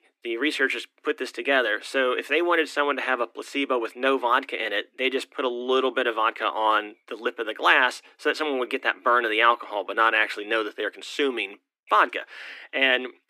the researchers put this together. So, if they wanted someone to have a placebo with no vodka in it, they just put a little bit of vodka on the lip of the glass, so that someone would get that burn of the alcohol, but not actually know that they're consuming vodka. And